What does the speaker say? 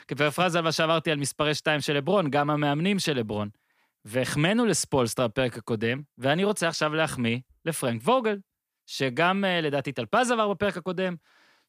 כפרפרזה על מה שעברתי על מספרי שתיים של לברון, גם המאמנים של לברון. והחמאנו לספולסטראפ בפרק הקודם, ואני רוצה עכשיו להחמיא לפרנק ווגל, שגם לדעתי טל פז עבר בפרק הקודם.